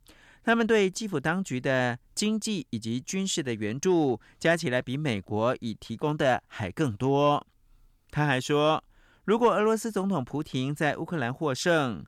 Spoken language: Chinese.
他们对基辅当局的经济以及军事的援助，加起来比美国已提供的还更多。他还说，如果俄罗斯总统普廷在乌克兰获胜